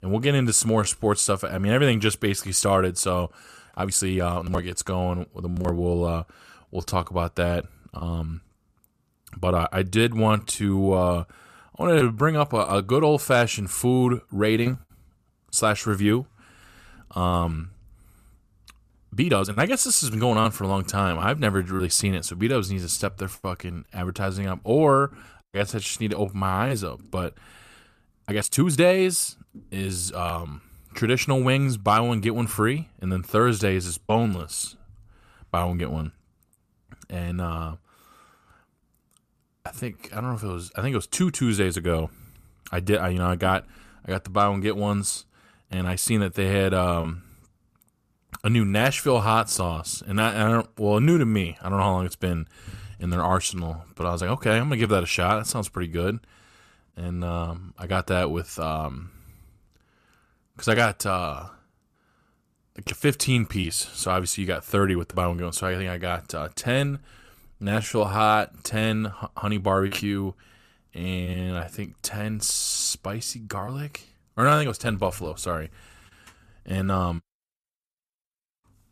and we'll get into some more sports stuff. I mean everything just basically started. So obviously uh, the more it gets going, the more we'll uh, we'll talk about that. Um. But uh, I did want to, uh, I wanted to bring up a, a good old fashioned food rating slash review. Um, B does, and I guess this has been going on for a long time. I've never really seen it, so B does needs to step their fucking advertising up, or I guess I just need to open my eyes up. But I guess Tuesdays is um, traditional wings, buy one get one free, and then Thursdays is boneless, buy one get one, and. uh... I think I don't know if it was. I think it was two Tuesdays ago. I did. I, you know, I got. I got the buy one get ones, and I seen that they had um, a new Nashville hot sauce. And I, and I don't well, new to me. I don't know how long it's been in their arsenal, but I was like, okay, I'm gonna give that a shot. That sounds pretty good. And um, I got that with because um, I got uh, like a fifteen piece. So obviously you got thirty with the buy one get one. So I think I got uh, ten. Nashville Hot 10 Honey Barbecue and I think 10 Spicy Garlic or no, I think it was 10 Buffalo. Sorry, and um,